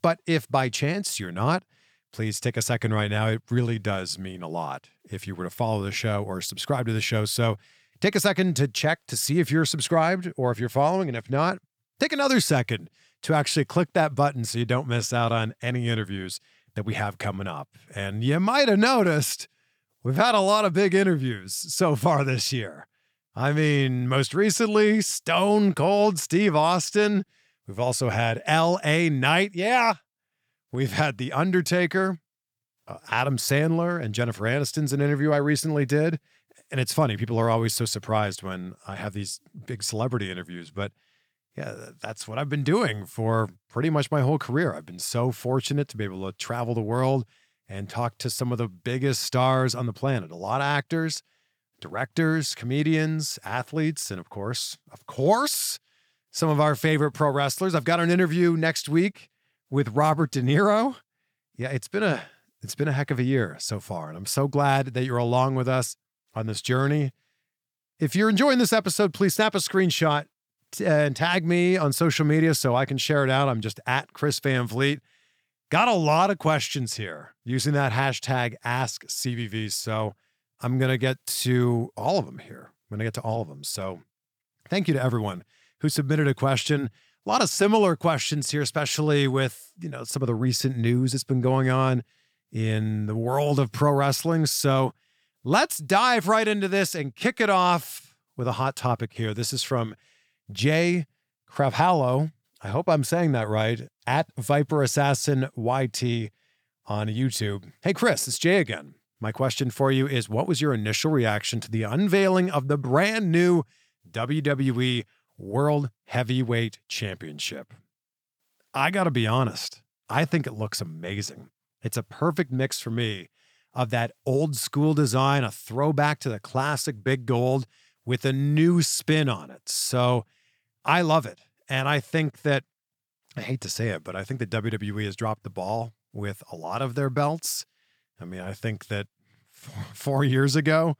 But if by chance you're not, please take a second right now. It really does mean a lot if you were to follow the show or subscribe to the show. So Take a second to check to see if you're subscribed or if you're following and if not, take another second to actually click that button so you don't miss out on any interviews that we have coming up. And you might have noticed we've had a lot of big interviews so far this year. I mean, most recently Stone Cold Steve Austin, we've also had LA Knight, yeah. We've had The Undertaker, uh, Adam Sandler and Jennifer Aniston's an interview I recently did. And it's funny people are always so surprised when I have these big celebrity interviews but yeah that's what I've been doing for pretty much my whole career I've been so fortunate to be able to travel the world and talk to some of the biggest stars on the planet a lot of actors directors comedians athletes and of course of course some of our favorite pro wrestlers I've got an interview next week with Robert De Niro yeah it's been a it's been a heck of a year so far and I'm so glad that you're along with us on this journey, if you're enjoying this episode, please snap a screenshot t- and tag me on social media so I can share it out. I'm just at Chris Van Fleet. Got a lot of questions here using that hashtag #AskCVV, so I'm gonna get to all of them here. I'm gonna get to all of them. So thank you to everyone who submitted a question. A lot of similar questions here, especially with you know some of the recent news that's been going on in the world of pro wrestling. So. Let's dive right into this and kick it off with a hot topic here. This is from Jay kravhalo I hope I'm saying that right at Viper Assassin YT on YouTube. Hey, Chris, it's Jay again. My question for you is What was your initial reaction to the unveiling of the brand new WWE World Heavyweight Championship? I gotta be honest, I think it looks amazing. It's a perfect mix for me. Of that old school design, a throwback to the classic big gold with a new spin on it. So I love it. And I think that, I hate to say it, but I think that WWE has dropped the ball with a lot of their belts. I mean, I think that four, four years ago,